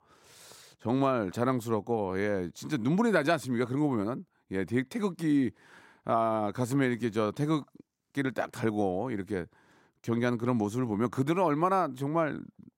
정말 자랑스럽고 예, 진짜 눈물이 나지 않습니까? 그런 거 보면은. 예, 대, 태극기 아, 가슴에 이렇게 저 태극 기를 딱 달고 이렇게 경기하는 그런 모습을 보면 그들은 얼마나 정말